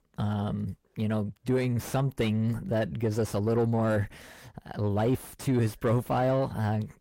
um, you know, doing something that gives us a little more life to his profile. Uh,